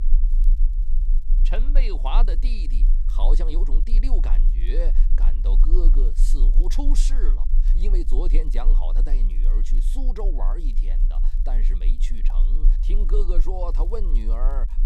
陈卫华的弟弟好像有种第六感觉，感到哥哥似乎出事了。因为昨天讲好他带女儿去苏州玩一天的，但是没去成。听哥哥说，他问女儿